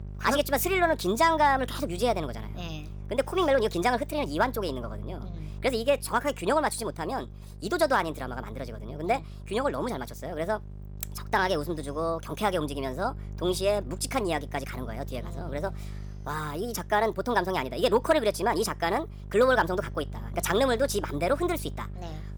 아시겠지만 스릴러는 긴장감을 계속 유지해야 되는 거잖아요. 그런데 코믹 멜로는 이거 긴장을 흐트리는 이완 쪽에 있는 거거든요. 그래서 이게 정확하게 균형을 맞추지 못하면 이도저도 아닌 드라마가 만들어지거든요. 근데 균형을 너무 잘 맞췄어요. 그래서 적당하게 웃음도 주고 경쾌하게 움직이면서 동시에 묵직한 이야기까지 가는 거예요 뒤에 가서 음. 그래서 와이 작가는 보통 감성이 아니다 이게 로컬을 그렸지만 이 작가는 글로벌 감성도 갖고 있다 그러니까 장르물도 지 맘대로 흔들 수 있다 네.